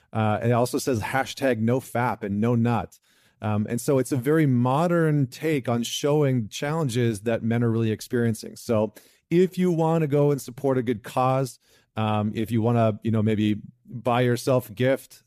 uh, and it also says hashtag no fap and no nuts. Um, and so it's a very modern take on showing challenges that men are really experiencing so if you want to go and support a good cause um, if you want to you know maybe buy yourself a gift